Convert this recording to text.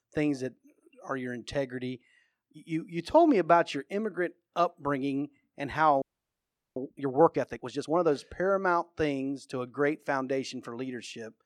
things that are your integrity. You you told me about your immigrant upbringing and how your work ethic was just one of those paramount things to a great foundation for leadership.